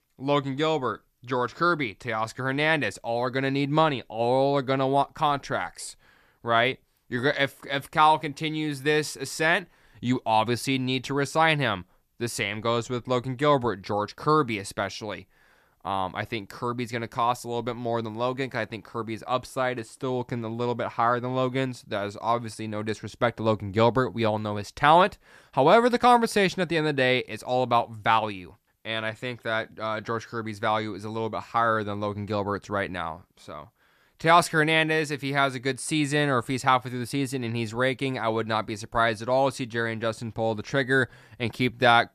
Logan Gilbert, George Kirby, Teoscar Hernandez, all are going to need money, all are going to want contracts, right? You're, if, if Cal continues this ascent, you obviously need to resign him. The same goes with Logan Gilbert, George Kirby especially. Um, I think Kirby's going to cost a little bit more than Logan because I think Kirby's upside is still looking a little bit higher than Logan's. That is obviously no disrespect to Logan Gilbert. We all know his talent. However, the conversation at the end of the day is all about value. And I think that uh, George Kirby's value is a little bit higher than Logan Gilbert's right now. So, to Oscar Hernandez, if he has a good season or if he's halfway through the season and he's raking, I would not be surprised at all to see Jerry and Justin pull the trigger and keep that